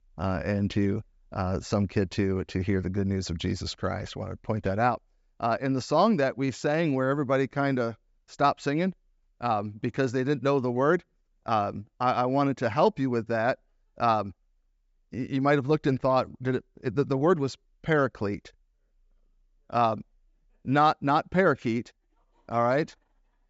and to uh, some kid to to hear the good news of Jesus Christ. Want to point that out. In uh, the song that we sang, where everybody kind of Stop singing, um, because they didn't know the word. Um, I, I wanted to help you with that. Um, you, you might have looked and thought, did it, it, the, the word was paraclete, um, not not parakeet. All right,